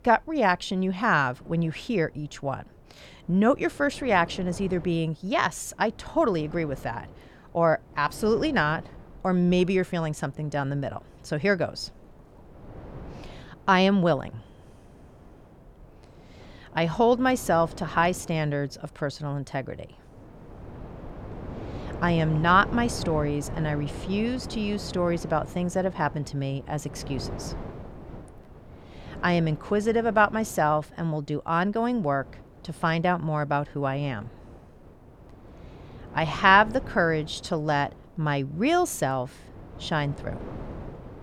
gut reaction you have when you hear each one. Note your first reaction as either being, yes, I totally agree with that, or absolutely not, or maybe you're feeling something down the middle. So here goes I am willing. I hold myself to high standards of personal integrity. I am not my stories, and I refuse to use stories about things that have happened to me as excuses. I am inquisitive about myself and will do ongoing work. To find out more about who I am, I have the courage to let my real self shine through.